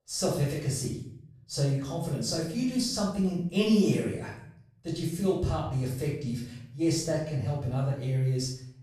self efficacy, so your confidence. So if you do something in any area that you feel partly effective, yes, that can help in other areas.